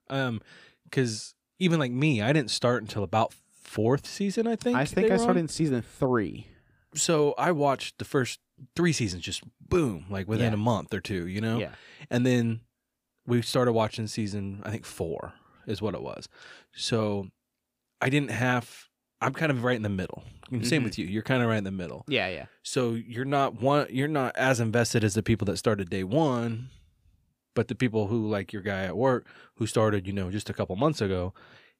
Um, because even like me, I didn't start until about fourth season, I think. I think, they think they I started on. in season three. So I watched the first three seasons, just boom, like within yeah. a month or two, you know. Yeah. And then we started watching season. I think four is what it was. So i didn't have i'm kind of right in the middle same mm-hmm. with you you're kind of right in the middle yeah yeah so you're not one you're not as invested as the people that started day one but the people who like your guy at work who started you know just a couple months ago